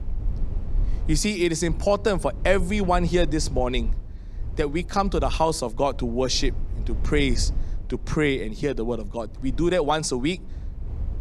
you see it is important for everyone here this morning that we come to the house of god to worship and to praise to pray and hear the word of god we do that once a week